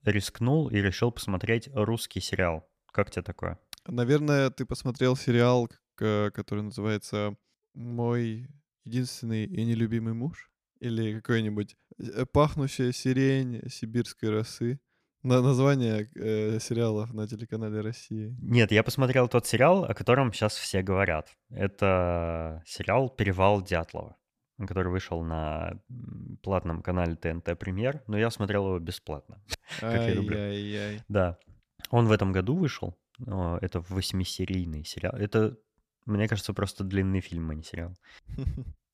рискнул и решил посмотреть русский сериал. Как тебе такое? Наверное, ты посмотрел сериал, который называется "Мой единственный и нелюбимый муж" или какой-нибудь "Пахнущая сирень Сибирской росы" на название сериалов на телеканале России. Нет, я посмотрел тот сериал, о котором сейчас все говорят. Это сериал "Перевал Дятлова" который вышел на платном канале ТНТ Премьер, но я смотрел его бесплатно. Ай-яй-яй. Как я люблю. Да. Он в этом году вышел. Это восьмисерийный сериал. Это, мне кажется, просто длинный фильм, а не сериал.